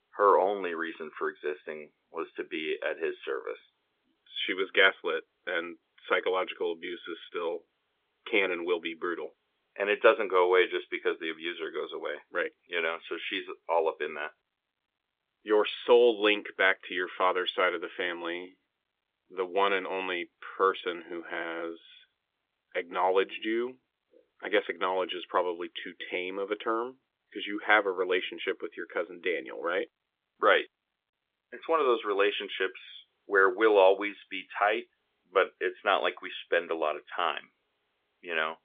her only reason for existing was to be at his service. She was gaslit, and psychological abuse is still can and will be brutal. And it doesn't go away just because the abuser goes away. Right. You know, so she's all up in that. Your sole link back to your father's side of the family, the one and only person who has acknowledged you. I guess acknowledge is probably too tame of a term because you have a relationship with your cousin Daniel, right? Right. It's one of those relationships where we'll always be tight, but it's not like we spend a lot of time. You know,